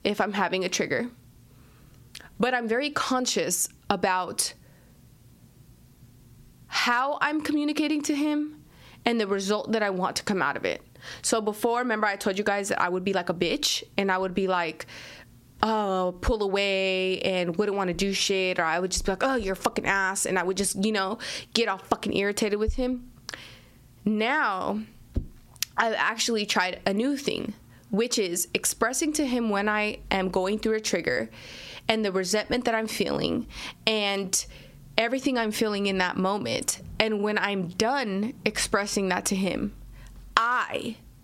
if i'm having a trigger but i'm very conscious about how i'm communicating to him and the result that i want to come out of it so before remember i told you guys that i would be like a bitch and i would be like Oh, pull away and wouldn't wanna do shit. Or I would just be like, oh, you're a fucking ass. And I would just, you know, get all fucking irritated with him. Now, I've actually tried a new thing, which is expressing to him when I am going through a trigger and the resentment that I'm feeling and everything I'm feeling in that moment. And when I'm done expressing that to him, I